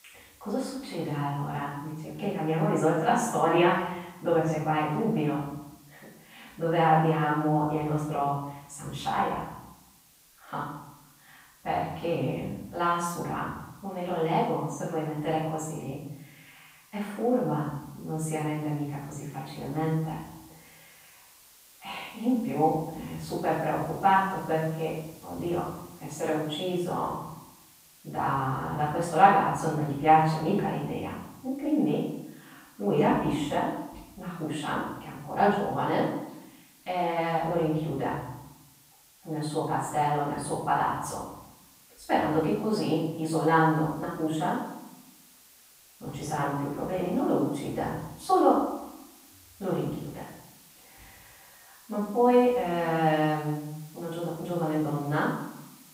cosa succede allora dice ok abbiamo risolto la storia dove c'è qua il dubbio dove abbiamo il nostro samshaya perché l'Asura, ovvero l'ego, se vuoi mettere così, è furba, non si arrende mica così facilmente. In più è super preoccupato perché, oddio, essere ucciso da, da questo ragazzo non gli piace mica l'idea. Quindi lui rapisce Nahusha, che è ancora giovane, e lo rinchiude nel suo castello, nel suo palazzo sperando che così isolando Nahusha non ci saranno più problemi non lo uccide solo lo rinchiude ma poi eh, una gio- giovane donna